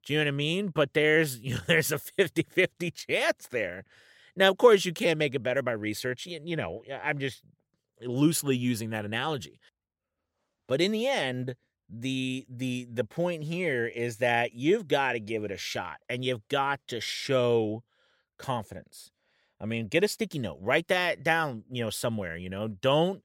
do you know what I mean but there's you know, there's a 50 50 chance there now of course you can't make it better by research you, you know I'm just loosely using that analogy but in the end the the the point here is that you've got to give it a shot and you've got to show confidence I mean get a sticky note write that down you know somewhere you know don't